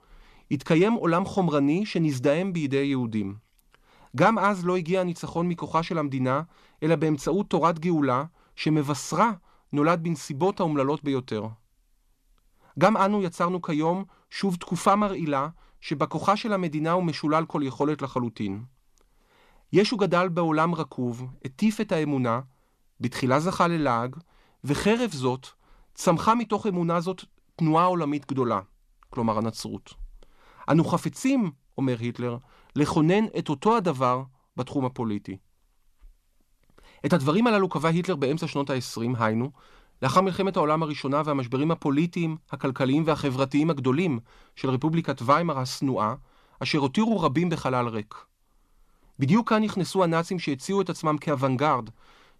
התקיים עולם חומרני שנזדהם בידי יהודים. גם אז לא הגיע הניצחון מכוחה של המדינה, אלא באמצעות תורת גאולה, שמבשרה נולד בנסיבות האומללות ביותר. גם אנו יצרנו כיום שוב תקופה מרעילה, שבה כוחה של המדינה הוא משולל כל יכולת לחלוטין. ישו גדל בעולם רקוב, הטיף את האמונה, בתחילה זכה ללעג, וחרף זאת, צמחה מתוך אמונה זאת תנועה עולמית גדולה, כלומר הנצרות. אנו חפצים, אומר היטלר, לכונן את אותו הדבר בתחום הפוליטי. את הדברים הללו קבע היטלר באמצע שנות ה-20, היינו, לאחר מלחמת העולם הראשונה והמשברים הפוליטיים, הכלכליים והחברתיים הגדולים של רפובליקת ויימר השנואה, אשר הותירו רבים בחלל ריק. בדיוק כאן נכנסו הנאצים שהציעו את עצמם כאוונגרד,